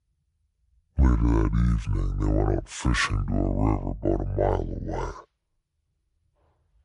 Later that evening, they went out fishing to a river about a mile away.